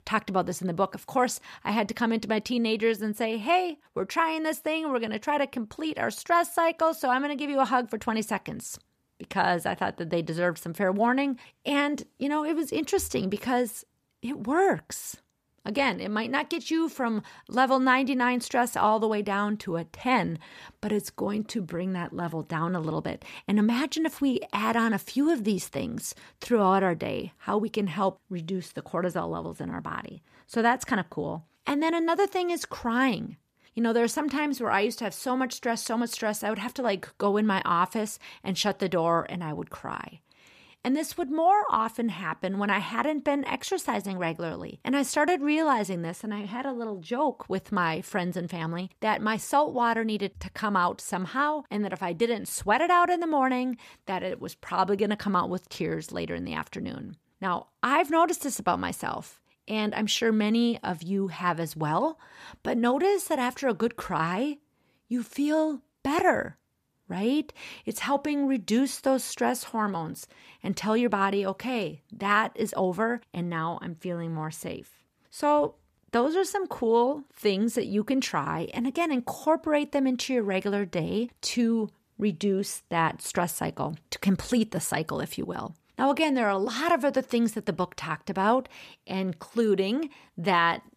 talked about this in the book. Of course, I had to come into my teenagers and say, hey, we're trying this thing. We're going to try to complete our stress cycle. So I'm going to give you a hug for 20 seconds because I thought that they deserved some fair warning. And, you know, it was interesting because it works again it might not get you from level 99 stress all the way down to a 10 but it's going to bring that level down a little bit and imagine if we add on a few of these things throughout our day how we can help reduce the cortisol levels in our body so that's kind of cool and then another thing is crying you know there are some times where i used to have so much stress so much stress i would have to like go in my office and shut the door and i would cry and this would more often happen when I hadn't been exercising regularly. And I started realizing this, and I had a little joke with my friends and family that my salt water needed to come out somehow, and that if I didn't sweat it out in the morning, that it was probably gonna come out with tears later in the afternoon. Now, I've noticed this about myself, and I'm sure many of you have as well, but notice that after a good cry, you feel better. Right? It's helping reduce those stress hormones and tell your body, okay, that is over, and now I'm feeling more safe. So, those are some cool things that you can try. And again, incorporate them into your regular day to reduce that stress cycle, to complete the cycle, if you will. Now, again, there are a lot of other things that the book talked about, including that